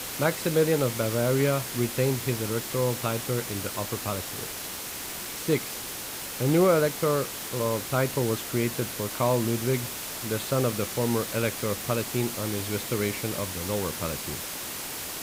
maximilian of bavaria retained his electoral title in the upper palatinate six a new electoral title was created for karl ludwig the son of the former elector of palatine on his restoration of the lower palatine